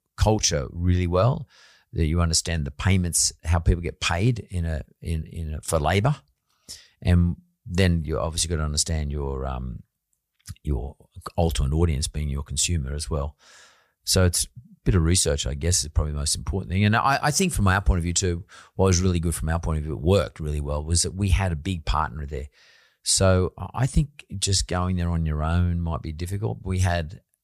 culture really well. That you understand the payments, how people get paid in a in in a, for labor, and then you're obviously got to understand your um, your ultimate audience being your consumer as well. So it's bit of research i guess is probably the most important thing and I, I think from our point of view too what was really good from our point of view it worked really well was that we had a big partner there so i think just going there on your own might be difficult we had